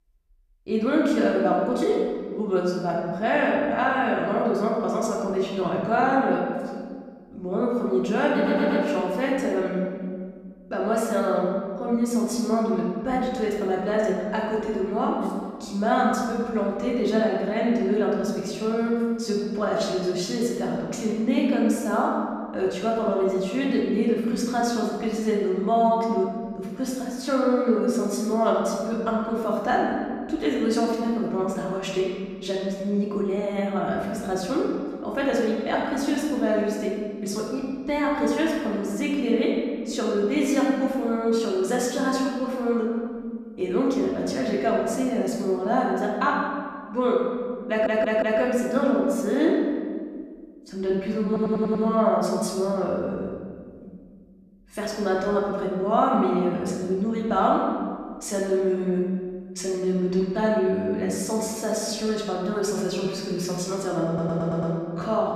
Et donc, euh, bah, on continue. Bon, bah, ça va à peu près, euh, voilà, un an, deux ans, trois ans, cinq ans d'études dans la com. Euh, bon, premier job. Et puis en fait, euh, bah, moi, c'est un premier sentiment de ne pas du tout être à ma place, d'être à côté de moi qui m'a un petit peu planté déjà la graine de l'introspection, ce goût pour la philosophie, etc. Donc c'est né comme ça, euh, tu vois, pendant mes études, né de frustrations. C'est ce que je disais, nos manques, nos, nos frustrations, nos sentiments un petit peu inconfortables, toutes les émotions en final qu'on a tendance à rejeter, jalousie, colère, frustration. En fait, elles sont hyper précieuses pour réajuster. Elles sont hyper précieuses pour nous éclairer sur nos désirs profonds, sur nos aspirations profondes. Et donc, bah, tu vois, j'ai commencé à ce moment-là à me dire, ah, bon, la com, c'est bien gentil, ça me donne plus ou moins un sentiment, euh, faire ce qu'on attend à peu près de moi, mais euh, ça ne me nourrit pas, ça ne me, ça ne me donne pas le, la sensation, et je parle bien de sensation plus que de sentiment, c'est-à-dire dans mon